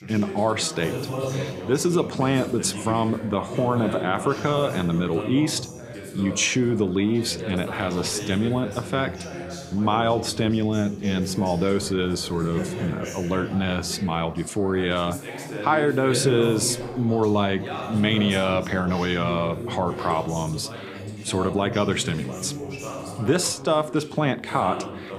in our state this is a plant that's from the horn of africa and the middle east you chew the leaves and it has a stimulant effect. Mild stimulant in small doses, sort of, you know, alertness, mild euphoria. Higher doses, more like mania, paranoia, heart problems, sort of like other stimulants. This stuff, this plant cot,